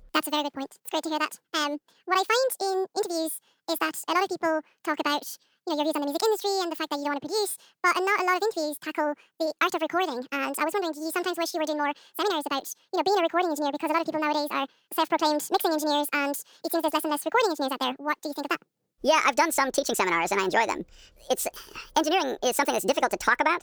That's a very good point. It's great to hear that. Um, what I find in interviews, is that a lot of people talk about you know your views on the music industry and the fact that you don't want to produce but a, not a lot of interviews tackle the art of recording and I was wondering do you sometimes wish you were doing more seminars about you know being a recording engineer because a lot of people nowadays are self-proclaimed mixing engineers and it seems there's less and less recording engineers out there what do you think of that Yeah I've done some teaching seminars and I enjoy them it's engineering is something that's difficult to talk about